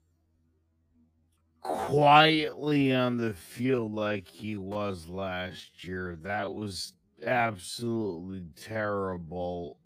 Quietly on the field like he was last year. That was absolutely terrible.